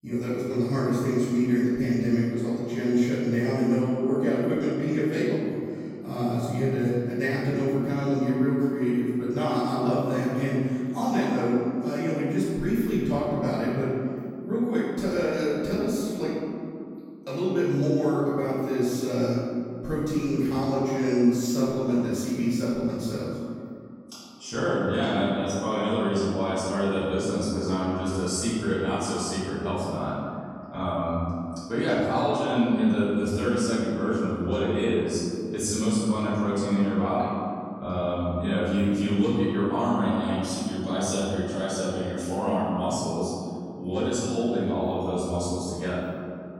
You know, that was one of the hardest things for me during the pandemic was all the gyms shutting down and no workout equipment being available. Uh, so you had to adapt and overcome and get real creative, but nah, I love that. And on that note, uh, you know, we just briefly talked about it, but real quick, t- uh, tell us like a little bit more about this uh, protein collagen supplement that CB supplement sells. Sure, yeah, and I, that's probably another reason why I started that business because I'm just a secret, not so secret health nut. Um, but yeah, collagen—the you know, the 30 second version of what it is—it's the most abundant protein in your body. Um, you know, if you if you look at your arm right now, you see your bicep, your tricep, and your forearm muscles. What is holding all of those muscles together?